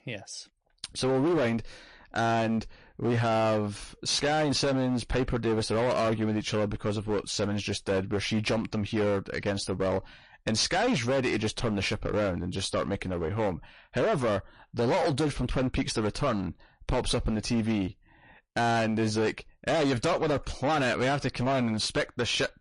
yes. So we'll rewind, and we have Sky and Simmons, Piper Davis, they're all arguing with each other because of what Simmons just did, where she jumped them here against the will. And Sky's ready to just turn the ship around and just start making their way home. However, the little dude from Twin Peaks The return pops up on the TV and is like, Yeah, you've docked with our planet. We have to come on and inspect the ship.